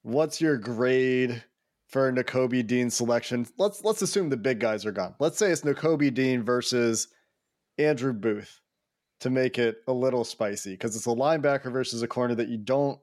What's your grade for Nakobe Dean selection? Let's let's assume the big guys are gone. Let's say it's Nakobe Dean versus Andrew Booth to make it a little spicy because it's a linebacker versus a corner that you don't